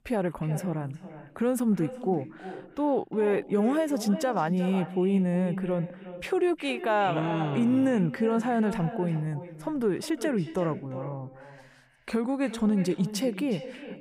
건설한 그런 섬도 있고 또왜 영화에서 진짜 많이 보이는 그런 표류기가 음. 있는 그런 사연을 담고 있는 섬도 실제로 있더라고요. 결국에 저는 이제 이 책이,